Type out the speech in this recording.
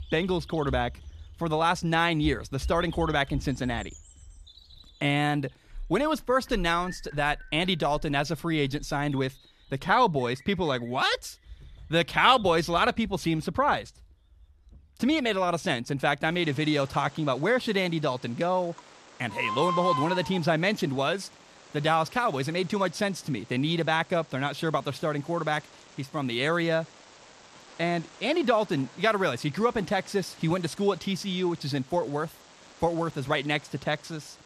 Bengals quarterback for the last 9 years, the starting quarterback in Cincinnati. And when it was first announced that Andy Dalton as a free agent signed with the Cowboys, people were like, "What? The Cowboys? A lot of people seemed surprised." To me it made a lot of sense. In fact, I made a video talking about where should Andy Dalton go? And hey, lo and behold, one of the teams I mentioned was the Dallas Cowboys. It made too much sense to me. They need a backup. They're not sure about their starting quarterback. He's from the area. And Andy Dalton, you got to realize he grew up in Texas. He went to school at TCU, which is in Fort Worth. Fort Worth is right next to Texas.